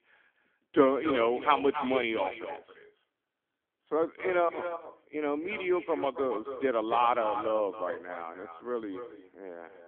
duh, you know, how much money off of this. So you know, mm-hmm. you know, mediocre mothers get a lot of love right now, and it's really yeah.